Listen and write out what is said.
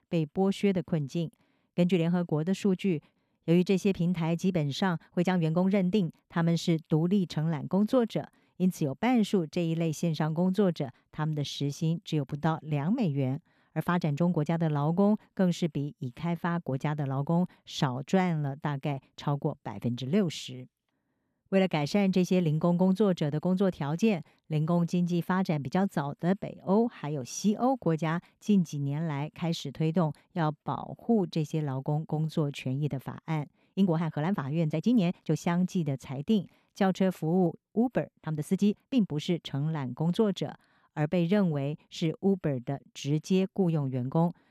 被剥削的困境。根据联合国的数据，由于这些平台基本上会将员工认定他们是独立承揽工作者，因此有半数这一类线上工作者，他们的时薪只有不到两美元，而发展中国家的劳工更是比已开发国家的劳工少赚了大概超过百分之六十。为了改善这些零工工作者的工作条件，零工经济发展比较早的北欧还有西欧国家近几年来开始推动要保护这些劳工工作权益的法案。英国和荷兰法院在今年就相继的裁定，轿车服务 Uber 他们的司机并不是承揽工作者，而被认为是 Uber 的直接雇佣员工